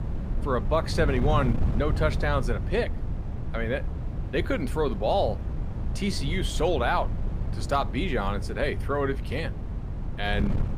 for a buck 71, no touchdowns and a pick. I mean, that, they couldn't throw the ball. TCU sold out to stop Bijan and said, hey, throw it if you can. And